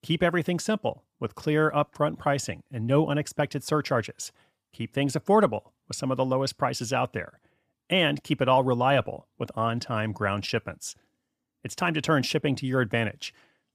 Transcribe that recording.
Keep everything simple with clear upfront pricing and no unexpected surcharges. Keep things affordable with some of the lowest prices out there. And keep it all reliable with on-time ground shipments. It's time to turn shipping to your advantage.